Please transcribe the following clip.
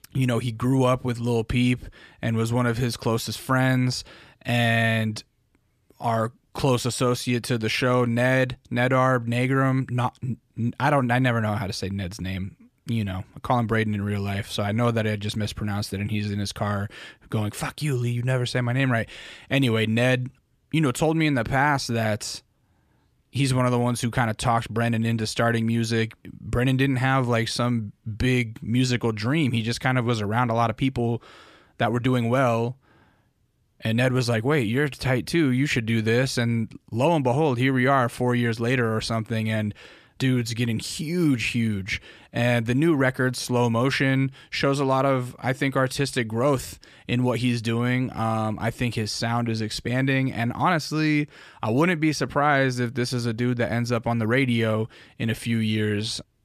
you know, he grew up with Lil Peep and was one of his closest friends and our close associate to the show, Ned, Ned Arb, nagaram not, I don't, I never know how to say Ned's name, you know, I call him Braden in real life. So I know that I just mispronounced it and he's in his car going, fuck you, Lee, you never say my name right. Anyway, Ned, you know, told me in the past that... He's one of the ones who kind of talked Brendan into starting music. Brennan didn't have like some big musical dream. He just kind of was around a lot of people that were doing well. And Ned was like, wait, you're tight too. You should do this. And lo and behold, here we are four years later or something. And. Dude's getting huge, huge. And the new record, Slow Motion, shows a lot of, I think, artistic growth in what he's doing. Um, I think his sound is expanding. And honestly, I wouldn't be surprised if this is a dude that ends up on the radio in a few years.